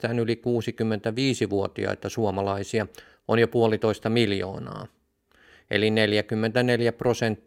yli 65-vuotiaita suomalaisia on jo puolitoista miljoonaa, eli 44